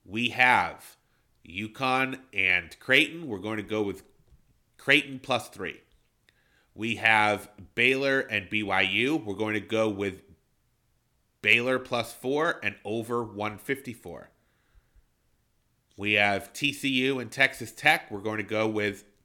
we have Yukon and Creighton, we're going to go with Creighton plus three. We have Baylor and BYU, we're going to go with Baylor plus four and over 154. We have TCU and Texas Tech, we're going to go with